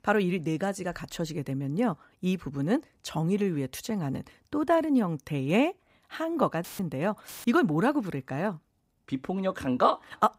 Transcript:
바로 이네 가지가 갖춰지게 되면요, 이 부분은 정의를 위해 투쟁하는 또 다른 형태의 한 거가 되는데요. 이걸 뭐라고 부를까요? 비폭력한 거? 아,